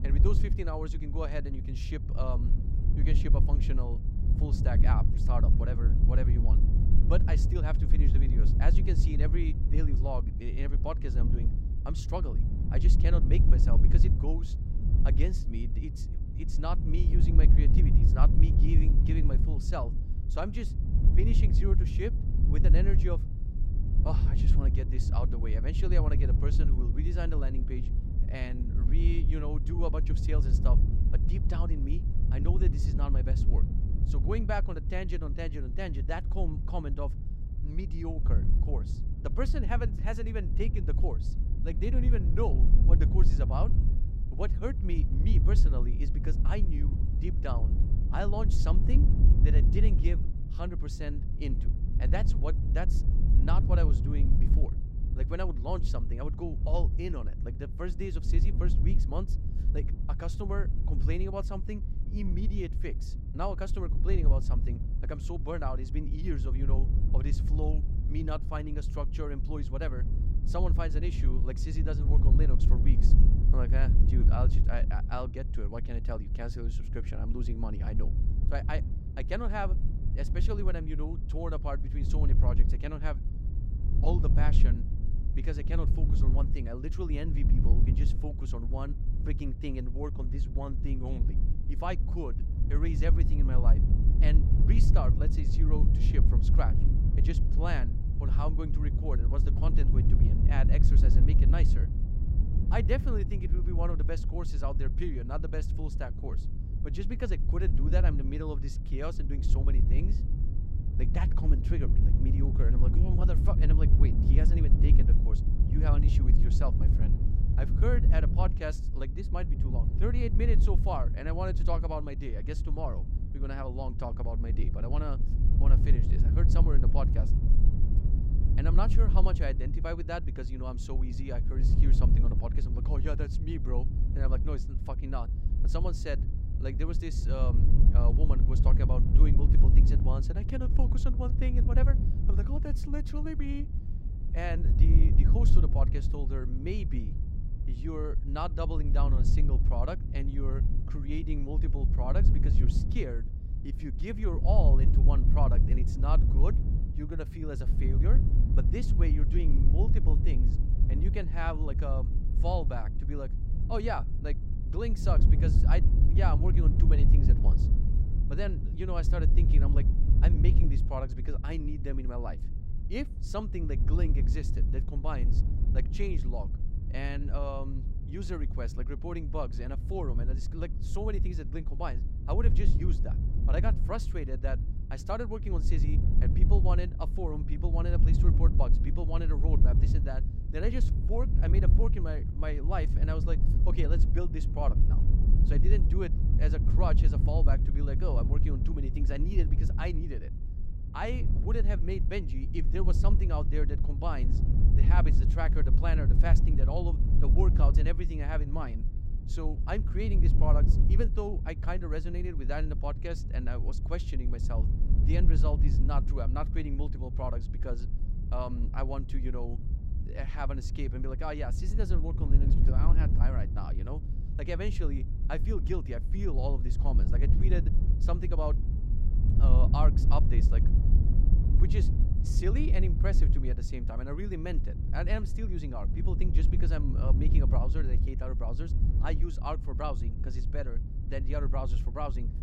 and with those 15 hours you can go ahead and you can ship um, you can ship a functional full stack app startup whatever whatever you want but i still have to finish the videos as you can see in every daily vlog in every podcast i'm doing i'm struggling i just cannot make myself because it goes against me it's it's not me using my creativity it's not me giving giving my full self so i'm just finishing zero to shift with an energy of oh i just want to get this out the way eventually i want to get a person who will redesign the landing page and re, you know, do a bunch of sales and stuff. But deep down in me, I know that this is not my best work. So going back on the tangent, on tangent, on tangent. That com- comment of mediocre course. The person haven't hasn't even taken the course. Like they don't even know what the course is about. What hurt me, me personally, is because I knew deep down I launched something that I didn't give hundred percent into. And that's what that's not what I was doing before. Like when I would launch something, I would go all in on it. Like the first days of Sizzy, first weeks, months. Like a customer complaining about something, immediate fix. Now a customer complaining about something. Like I'm so burned out. It's been years of you know of this flow. Me not finding a structure, employees, whatever. Someone finds an issue. Like Sizzy doesn't work on Linux for weeks. I'm like, eh, dude, I'll just I, I, I'll get to it. Why can I tell you? Cancel your subscription. I'm losing money. I know. So I, I I cannot have, especially when I'm you know torn apart between so many projects. I cannot have all the passion. Because I cannot focus on one thing. I literally envy people who can just focus on one freaking thing and work on this one thing only. If I could erase everything in my life and restart, let's say zero to ship from scratch, and just plan on how I'm going to record and what's the content going to be and add exercise and make it nicer, I definitely think it will be one of the best courses out there, period. Not the best full stack course. But just because I couldn't do that, I'm in the middle of this chaos and doing so many things. Like that comment triggered me. Like mediocre and I'm like, "Oh, motherfucker." And I'm like, "Wait, he hasn't even taken the course. You have an issue with yourself, my friend. I've heard at a podcast, like this might be too long. 38 minutes so far, and I wanted to talk about my day. I guess tomorrow we're going to have a long talk about my day, but I want to I want to finish this. I heard somewhere in the podcast and I'm not sure how much I identify with that because you know I'm so easy. I could hear something on a podcast I'm like, "Oh, yeah, that's me, bro." And I'm like, "No, it's fucking not." But someone said, like there was this um, a woman who was talking about doing multiple things at once, and I cannot focus on one thing and whatever. I'm like, oh, that's literally me. And the the host of the podcast told her, maybe you're not doubling down on a single product, and you're creating multiple products because you're scared. If you give your all into one product and it's not good, you're gonna feel as a failure. But this way, you're doing multiple things, and you can have like a fallback to be like, oh yeah, like Glink sucks because I yeah I'm working on too many things at once. But then, you know, I started thinking, I'm like, I'm making these products because I need them in my life. If something like Glink existed that combines like change log and um, user requests, like reporting bugs and a forum and like so many things that Glink combines, I would have just used that. But I got frustrated that I started working on Sizzy and people wanted a forum, people wanted a place to report bugs, people wanted a roadmap, this and that. Then I just forked, I made a fork in my, my life and I was like, okay, let's build this product now. So, I didn't do it as a crutch, as a fallback to be like, oh, I'm working on too many things I needed because I needed it. I wouldn't have made Benji if there was something out there that combines the habits, the tracker, the planner, the fasting, that all of the workouts and everything I have in mind. So, I'm creating these products, even though I kind of resonated with that in the podcast and I was questioning myself. The end result is not true. I'm not creating multiple products because um, I want to, you know, have an escape and be like, oh, yeah, since it doesn't work on Linux because I don't have time right now, you know? like eventually i feel guilty i feel all of these comments like i tweeted something about uh arc's updates like which is silly and impressive to me at the same time and i really meant it and i'm still using arc people think just because i'm uh, making a browser that i hate other browsers i use arc for browsing because it's better than the other browsers for browsing